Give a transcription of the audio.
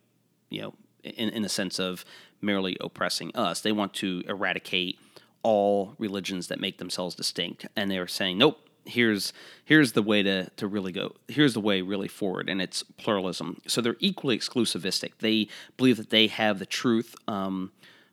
you know in, in a sense of merely oppressing us they want to eradicate all religions that make themselves distinct and they're saying nope here's here's the way to, to really go. Here's the way really forward and it's pluralism. So they're equally exclusivistic. They believe that they have the truth um,